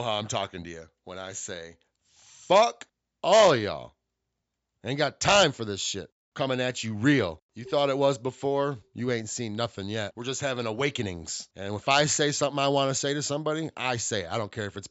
how I'm talking to you when I say, fuck all of y'all. Ain't got time for this shit coming at you real. You thought it was before, you ain't seen nothing yet. We're just having awakenings. And if I say something I want to say to somebody, I say it. I don't care if it's